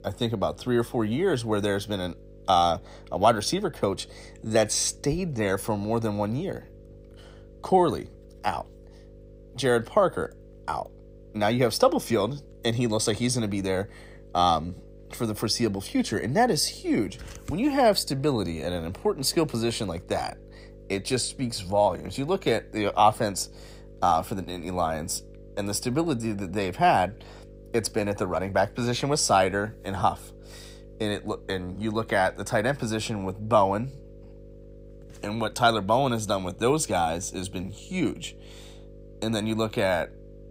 I think, about three or four years where there's been an, uh, a wide receiver coach that stayed there for more than one year. Corley, out. Jared Parker, out. Now you have Stubblefield, and he looks like he's going to be there um, for the foreseeable future. And that is huge. When you have stability at an important skill position like that, it just speaks volumes. You look at the offense uh, for the Nittany Lions. And the stability that they've had, it's been at the running back position with Cider and Huff, and it lo- and you look at the tight end position with Bowen. And what Tyler Bowen has done with those guys has been huge, and then you look at,